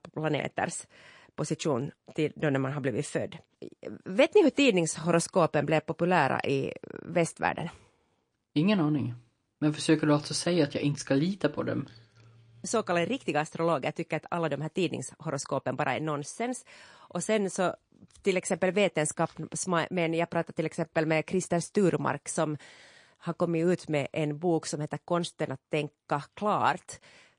planeter position till när man har blivit född. Vet ni hur tidningshoroskopen blev populära i västvärlden? Ingen aning. Men försöker du alltså säga att jag inte ska lita på dem? Så kallade riktiga astrologer tycker att alla de här tidningshoroskopen bara är nonsens. Och sen så, till exempel vetenskap, men Jag pratar till exempel med Krista Sturmark som har kommit ut med en bok som heter Konsten att tänka klart.